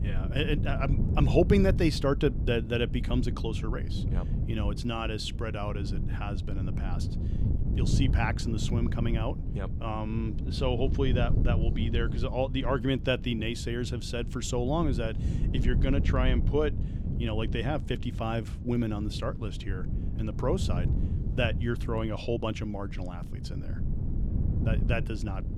Yeah, and I'm I'm hoping that they start to that, that it becomes a closer race. Yep. you know it's not as spread out as it has been in the past. You'll see packs in the swim coming out. Yep. Um. So hopefully that, that will be there because all the argument that the naysayers have said for so long is that if you're gonna try and put, you know, like they have 55 women on the start list here in the pro side, that you're throwing a whole bunch of marginal athletes in there. That that does not